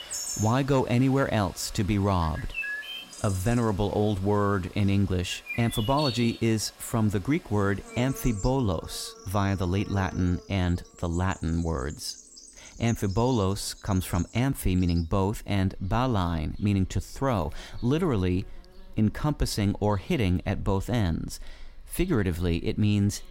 Why go anywhere else to be robbed? A venerable old word in English. Amphibology is from the Greek word amphibolos via the late Latin and the Latin words. Amphibolos comes from amphi meaning both and baline meaning to throw, literally encompassing or hitting at both ends. Figuratively, it means